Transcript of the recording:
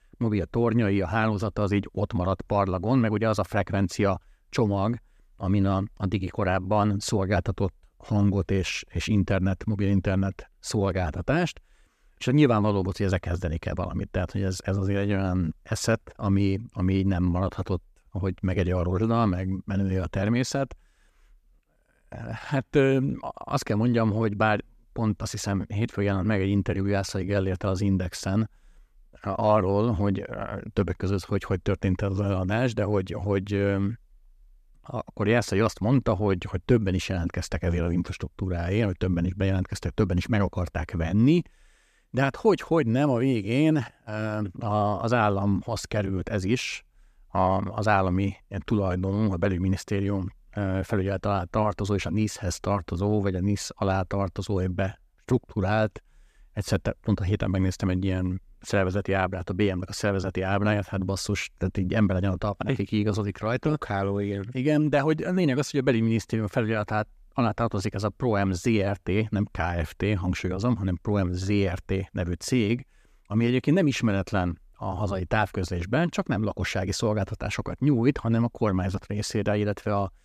mobil tornyai, a hálózata az így ott maradt parlagon, meg ugye az a frekvencia csomag, amin a, a digi korábban szolgáltatott hangot és, és internet, mobil internet szolgáltatást, és nyilvánvaló volt, hogy ezek kezdeni kell valamit. Tehát, hogy ez ez azért egy olyan eszet, ami így nem maradhatott, hogy arról, meg egy rózsadal, meg menődje a természet. Hát ö, azt kell mondjam, hogy bár pont azt hiszem, hétfő jelent meg egy interjú, Jászai elérte az Indexen arról, hogy többek között, hogy hogy történt ez az adás, de hogy, hogy akkor Jászai azt mondta, hogy hogy többen is jelentkeztek evél az hogy többen is bejelentkeztek, többen is meg akarták venni, de hát hogy, hogy nem a végén a, az államhoz került ez is, a, az állami tulajdonunk a belügyminisztérium a felügyelet alá tartozó, és a NISZ-hez tartozó, vagy a NISZ alá tartozó ebbe struktúrált. Egyszer tehát, pont a héten megnéztem egy ilyen szervezeti ábrát, a bm nek a szervezeti ábráját, hát basszus, tehát így ember legyen a talpán, I- igazodik rajta. Háló, igen. igen, de hogy a lényeg az, hogy a belügyminisztérium a felügyelet alá tartozik ez a ProM ZRT, nem KFT, hangsúlyozom, hanem ProM ZRT nevű cég, ami egyébként nem ismeretlen a hazai távközlésben, csak nem lakossági szolgáltatásokat nyújt, hanem a kormányzat részére, illetve